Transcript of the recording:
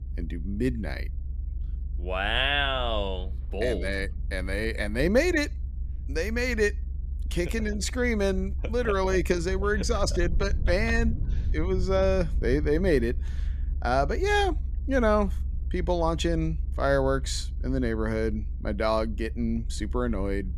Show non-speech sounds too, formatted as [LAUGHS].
and do midnight wow Bold. and they and they and they made it they made it kicking and screaming [LAUGHS] literally because they were exhausted but man it was uh they they made it uh but yeah you know people launching fireworks in the neighborhood my dog getting super annoyed